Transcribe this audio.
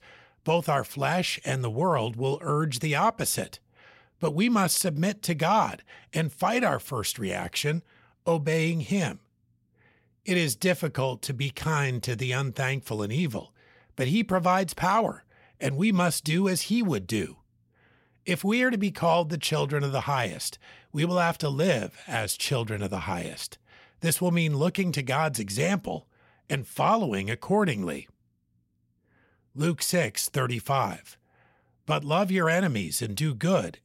Both our flesh and the world will urge the opposite. But we must submit to God and fight our first reaction, obeying Him. It is difficult to be kind to the unthankful and evil but he provides power and we must do as he would do if we are to be called the children of the highest we will have to live as children of the highest this will mean looking to god's example and following accordingly luke 6:35 but love your enemies and do good